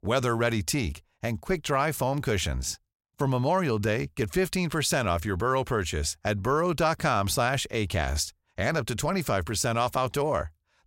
weather-ready teak, and quick-dry foam cushions. For Memorial Day, get 15% off your Burrow purchase at burrow.com acast and up to 25% off outdoor.